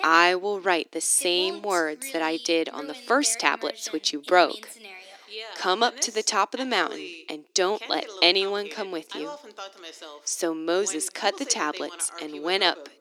I will write the same words that I did on the first tablets which you broke. Come up to the top of the mountain and don't let anyone come with you. So Moses cut the tablets and went up